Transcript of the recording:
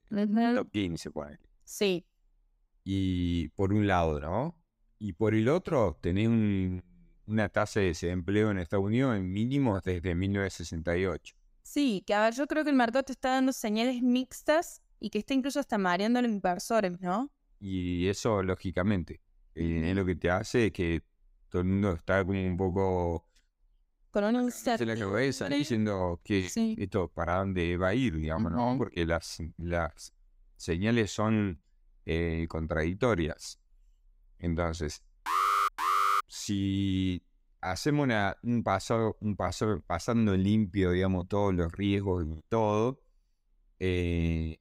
Mm-hmm. Top 15, Sí. Y por un lado, ¿no? Y por el otro, tenés un, una tasa de desempleo en Estados Unidos en mínimos desde 1968. Sí, que a ver, yo creo que el mercado te está dando señales mixtas y que está incluso hasta mareando a los inversores, ¿no? Y eso, lógicamente. El es dinero que te hace es que todo el mundo está como un poco. No sé la cabeza, diciendo que sí. esto para dónde va a ir, digamos, uh-huh. ¿no? Porque las, las señales son eh, contradictorias. Entonces, si hacemos una, un, paso, un paso, pasando limpio, digamos, todos los riesgos y todo,